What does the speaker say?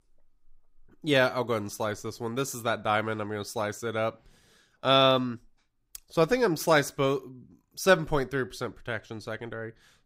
Yeah, I'll go ahead and slice this one. This is that diamond. I'm gonna slice it up. Um so I think I'm sliced both seven point three percent protection secondary.